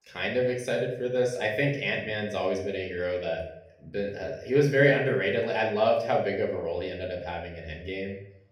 kind of excited for this i think ant-man's always been a hero that he was very underrated. I loved how big of a role he ended up having in Endgame,